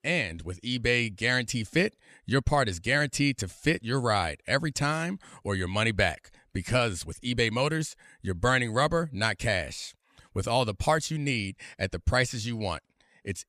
And with eBay Guarantee Fit, your part is guaranteed to fit your ride every time or your money back. Because with eBay Motors, you're burning rubber, not cash. With all the parts you need at the prices you want. It's